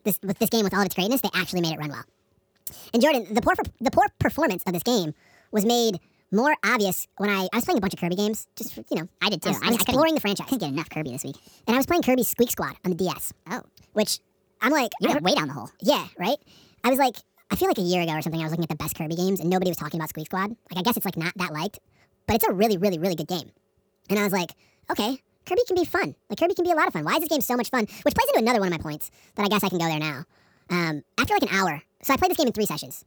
this with this game with all of its greatness. They actually made it run well. And Jordan, the poor, for, the poor performance of this game was made. More obvious when I I was playing a bunch of Kirby games, just for, you know, I did too. I was, I mean, I was exploring I the franchise. Couldn't get enough Kirby this week, and I was playing Kirby's Squeak Squad on the DS. Oh, which I'm like, you went ver- way down the hole. Yeah, right. I was like, I feel like a year ago or something. I was looking at the best Kirby games, and nobody was talking about Squeak Squad. Like, I guess it's like not that liked, but it's a really, really, really good game. And I was like. Okay. Kirby can be fun. Like Kirby can be a lot of fun. Why is this game so much fun? Which plays into another one of my points that I guess I can go there now. Um, after like an hour. So I played this game in three sessions.